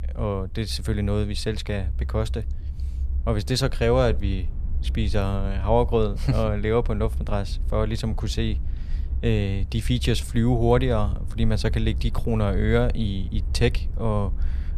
og det er selvfølgelig noget, vi selv skal bekoste. Og hvis det så kræver, at vi spiser havregrød og lever på en lufthavn, for at ligesom kunne se øh, de features flyve hurtigere, fordi man så kan lægge de kroner og øre i, i tech og,